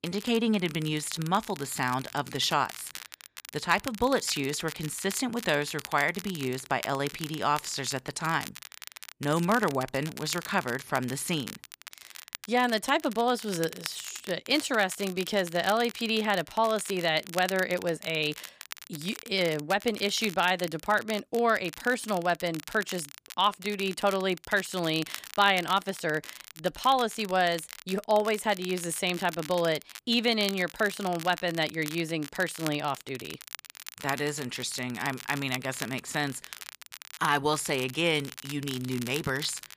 indicating it had been used to muffle the sound of the shots. The type of bullets used were consistent with those required to be used by LAPD officers at the time. No murder weapon was recovered from the scene. Yeah, and the type of bullets was a, a, interesting because the LAPD had a policy that whether it was a, a weapon issued by the department or a personal weapon purchased off duty, totally personally by an officer, the policy was you always had to use the same type of bullet, even in your personal weapon that you're using personally off duty. That is interesting. I'm, I mean, I guess it makes sense. I will say again, you need new neighbors.